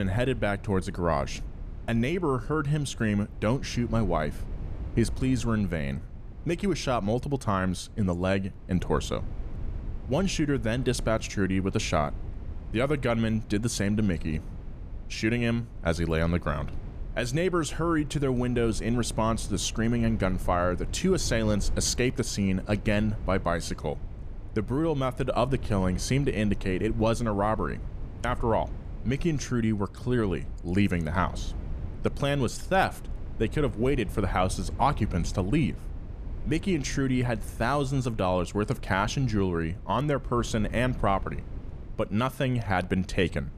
and headed back towards the garage. A neighbor heard him scream, Don't shoot my wife. His pleas were in vain. Mickey was shot multiple times in the leg and torso. One shooter then dispatched Trudy with a shot. The other gunman did the same to Mickey. Shooting him as he lay on the ground. As neighbors hurried to their windows in response to the screaming and gunfire, the two assailants escaped the scene again by bicycle. The brutal method of the killing seemed to indicate it wasn't a robbery. After all, Mickey and Trudy were clearly leaving the house. The plan was theft, they could have waited for the house's occupants to leave. Mickey and Trudy had thousands of dollars worth of cash and jewelry on their person and property, but nothing had been taken.